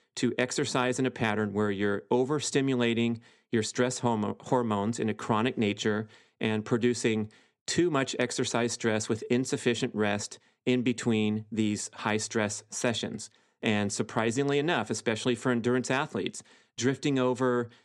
to exercise in a pattern where you're overstimulating your stress homo- hormones in a chronic nature and producing too much exercise stress with insufficient rest in between these high stress sessions. And surprisingly enough, especially for endurance athletes, drifting over